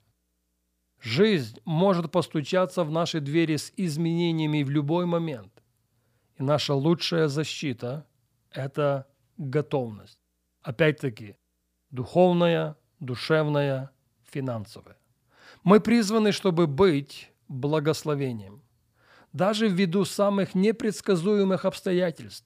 Жизнь может постучаться в наши двери с изменениями в любой момент, и наша лучшая защита это готовность. Опять таки духовная, душевная, финансовая. Мы призваны чтобы быть благословением. Даже ввиду самых непредсказуемых